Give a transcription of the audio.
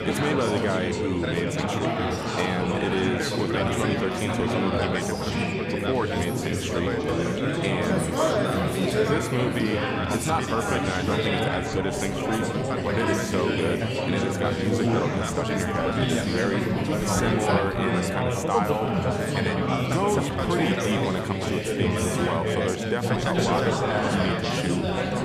it's made by the guy who made Sing Street, and it is was made in 2013. So it's a movie he made bef- before he made Sing Street, and this movie it's not perfect, and I don't think it's as good as Sing Street. But it is so good, and it has got music that'll get stuck in your head. It is very similar in kind of style, and it goes pretty deep when it comes to its themes as well. So, there's definitely a lot of meat to chew